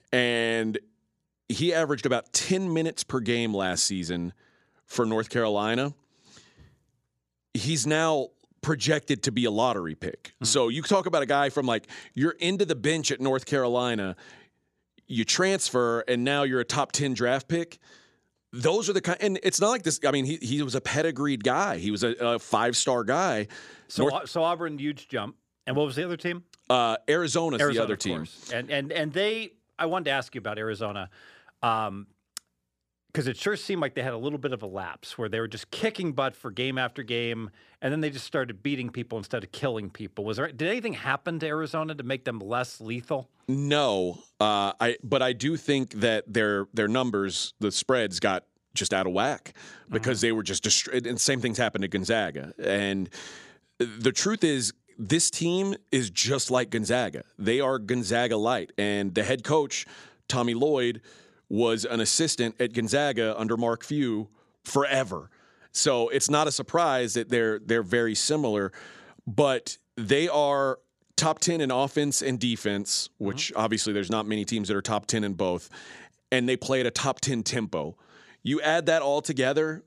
and he averaged about 10 minutes per game last season for North Carolina he's now projected to be a lottery pick mm-hmm. so you talk about a guy from like you're into the bench at north carolina you transfer and now you're a top 10 draft pick those are the kind and it's not like this i mean he, he was a pedigreed guy he was a, a five-star guy north- so so auburn huge jump and what was the other team uh arizona's, arizona's the other team and and and they i wanted to ask you about arizona um because it sure seemed like they had a little bit of a lapse where they were just kicking butt for game after game, and then they just started beating people instead of killing people. Was there did anything happen to Arizona to make them less lethal? No, uh, I but I do think that their their numbers, the spreads got just out of whack because mm. they were just destroyed. And same things happened to Gonzaga, and the truth is, this team is just like Gonzaga. They are Gonzaga light, and the head coach Tommy Lloyd was an assistant at gonzaga under mark few forever so it's not a surprise that they're they're very similar but they are top 10 in offense and defense which mm-hmm. obviously there's not many teams that are top 10 in both and they play at a top 10 tempo you add that all together